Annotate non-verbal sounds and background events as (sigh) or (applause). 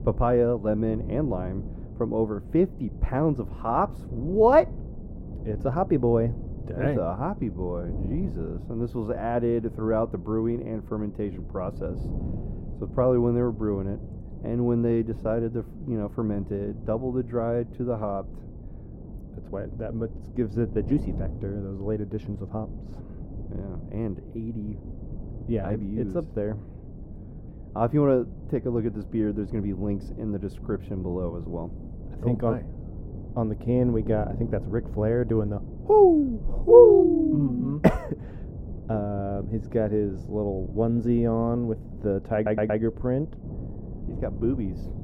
papaya, lemon, and lime from over 50 pounds of hops. What? It's a hoppy boy. Dang. It's a hoppy boy. Jesus. And this was added throughout the brewing and fermentation process. So probably when they were brewing it. And when they decided to, you know, ferment it, double the dried to the hopped. That's why that gives it the juicy factor, those late additions of hops. Yeah, and 80 Yeah, IBUs. it's up there. Uh, if you want to take a look at this beer, there's going to be links in the description below as well. I think on, I. on the can we got, I think that's Ric Flair doing the whoo, whoo. Mm-hmm. (laughs) mm-hmm. uh, he's got his little onesie on with the tiger print. He's got boobies.